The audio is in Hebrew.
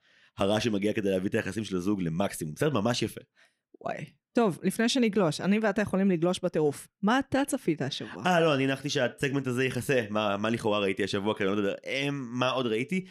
הרע שמגיע כדי להביא את היחסים של הזוג למקסימום, בסדר? ממש יפה. וואי. טוב, לפני שנגלוש, אני ואתה יכולים לגלוש בטירוף, מה אתה צפית השבוע? אה, לא, אני הנחתי שהסגמנט הזה יכסה, מה לכאורה ראיתי השבוע, כי אני לא יודע, מה עוד ראיתי?